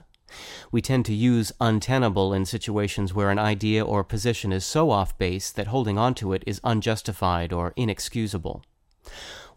We tend to use untenable in situations where an idea or position is so off-base that holding on to it is unjustified or inexcusable.